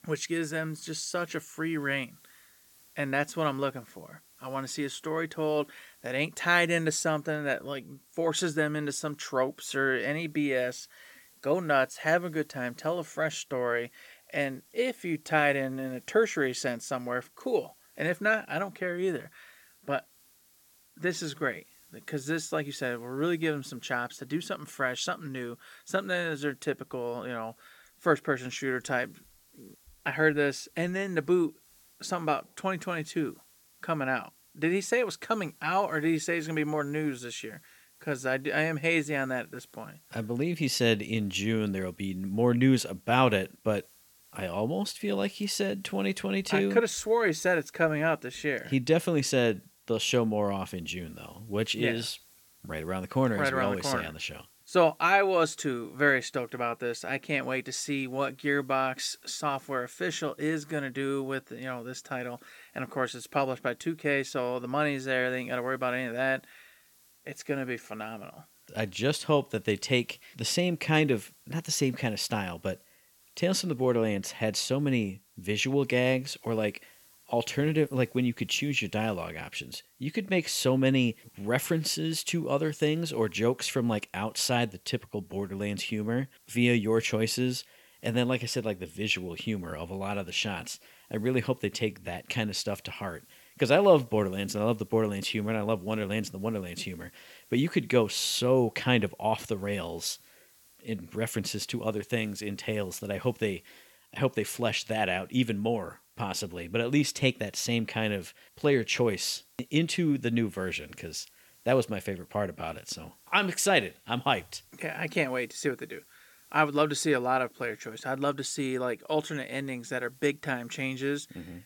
which gives them just such a free reign. And that's what I'm looking for. I want to see a story told that ain't tied into something that like forces them into some tropes or any BS. Go nuts, have a good time, tell a fresh story. And if you tie it in, in a tertiary sense somewhere, cool. And if not, I don't care either. But this is great. Because this, like you said, will really give them some chops to do something fresh, something new, something that is their typical, you know, first-person shooter type. I heard this, and then the boot, something about twenty twenty-two coming out. Did he say it was coming out, or did he say it's going to be more news this year? Because I, I am hazy on that at this point. I believe he said in June there will be more news about it, but I almost feel like he said twenty twenty-two. I could have swore he said it's coming out this year. He definitely said. They'll show more off in June, though, which is yeah. right around the corner, right as we always say on the show. So I was too very stoked about this. I can't wait to see what Gearbox Software Official is gonna do with you know this title. And of course it's published by 2K, so the money's there. They ain't gotta worry about any of that. It's gonna be phenomenal. I just hope that they take the same kind of not the same kind of style, but Tales from the Borderlands had so many visual gags or like Alternative like when you could choose your dialogue options. You could make so many references to other things or jokes from like outside the typical Borderlands humor via your choices. And then like I said, like the visual humor of a lot of the shots. I really hope they take that kind of stuff to heart. Because I love Borderlands and I love the Borderlands humor and I love Wonderlands and the Wonderlands humor. But you could go so kind of off the rails in references to other things in tales that I hope they I hope they flesh that out even more possibly but at least take that same kind of player choice into the new version because that was my favorite part about it so i'm excited i'm hyped okay, i can't wait to see what they do i would love to see a lot of player choice i'd love to see like alternate endings that are big time changes